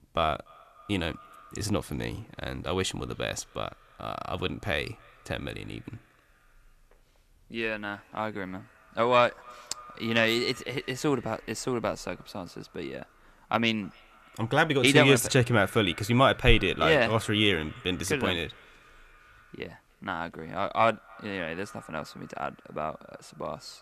but you know it's not for me and i wish him were the best but uh, i wouldn't pay 10 million even yeah no nah, i agree man oh well, I, you know it's it, it, it's all about it's all about circumstances but yeah i mean i'm glad we got two he years to pay- check him out fully because you might have paid it like yeah. after a year and been disappointed Could've. yeah no nah, i agree i'd I, Anyway, you know, there's nothing else for me to add about uh, Sebas.